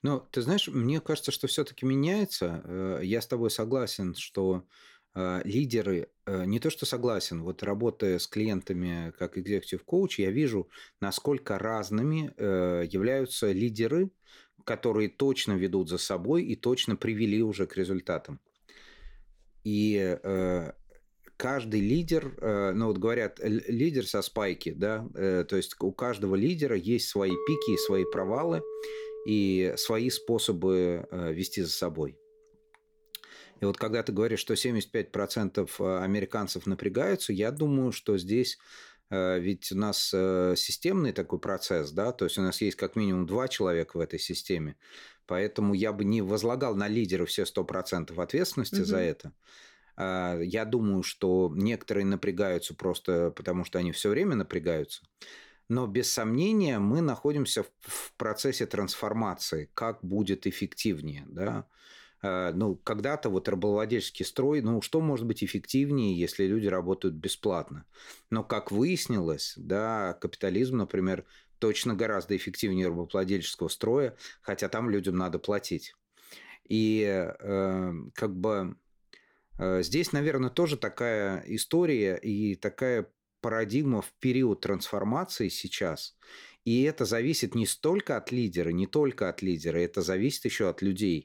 Ну, ты знаешь, мне кажется, что все-таки меняется. Я с тобой согласен, что лидеры, не то что согласен, вот работая с клиентами как executive коуч я вижу, насколько разными являются лидеры, которые точно ведут за собой и точно привели уже к результатам. И каждый лидер, ну вот говорят, лидер со спайки, да, то есть у каждого лидера есть свои пики и свои провалы, и свои способы вести за собой. И вот когда ты говоришь, что 75% американцев напрягаются, я думаю, что здесь ведь у нас системный такой процесс, да, то есть у нас есть как минимум два человека в этой системе, поэтому я бы не возлагал на лидера все 100% ответственности mm-hmm. за это. Я думаю, что некоторые напрягаются просто потому, что они все время напрягаются, но без сомнения мы находимся в процессе трансформации, как будет эффективнее, да. Ну, когда-то вот рабовладельческий строй ну что может быть эффективнее, если люди работают бесплатно. Но, как выяснилось, да, капитализм, например, точно гораздо эффективнее рабовладельческого строя, хотя там людям надо платить. И как бы здесь, наверное, тоже такая история и такая парадигма в период трансформации сейчас, и это зависит не столько от лидера, не только от лидера, это зависит еще от людей